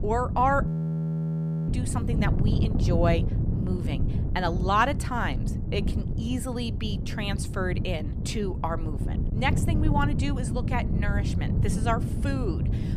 or our do something that we enjoy moving and a lot of times it can easily be transferred in to our movement next thing we want to do is look at nourishment this is our food